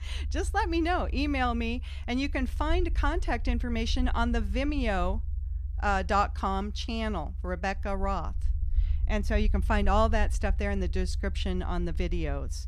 Just let me know, email me, and you can find contact information on the vimeo dot uh, com channel, Rebecca Roth. And so you can find all that stuff there in the description on the videos.